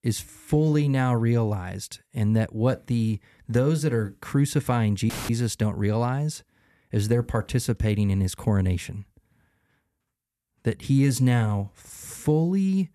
is fully now realized and that what the those that are crucifying Jesus don't realize is they're participating in his coronation. That he is now fully